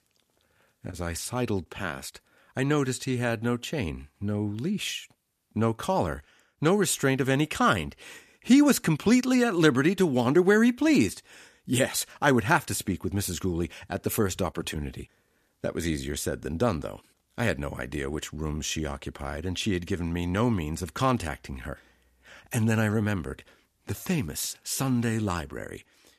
As I sidled past, I noticed he had no chain, no leash. No collar, no restraint of any kind; he was completely at liberty to wander where he pleased. Yes, I would have to speak with Mrs. Gooley at the first opportunity. That was easier said than done, though I had no idea which rooms she occupied, and she had given me no means of contacting her and Then I remembered the famous Sunday Library